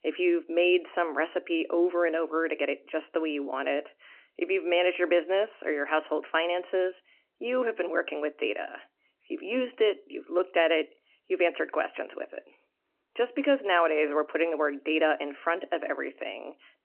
if you've made some recipe over and over to get it just the way you want it, if you've managed your business or your household finances, you have been working with data. If you've used it. You've looked at it. You've answered questions with it. Just because nowadays we're putting the word data in front of everything